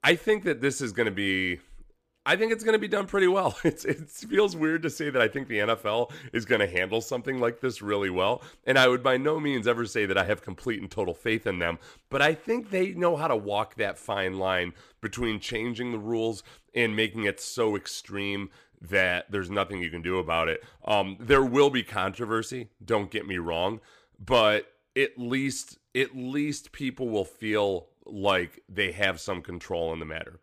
i think that this is going to be I think it's going to be done pretty well. It's it feels weird to say that I think the NFL is going to handle something like this really well, and I would by no means ever say that I have complete and total faith in them. But I think they know how to walk that fine line between changing the rules and making it so extreme that there's nothing you can do about it. Um, there will be controversy. Don't get me wrong, but at least at least people will feel. Like they have some control in the matter.